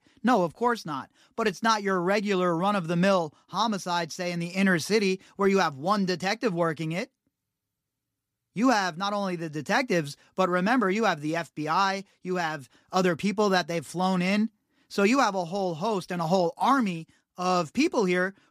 No, of course not. But it's not your regular run of the mill homicide, say in the inner city, where you have one detective working it. You have not only the detectives, but remember, you have the FBI, you have other people that they've flown in. So you have a whole host and a whole army of people here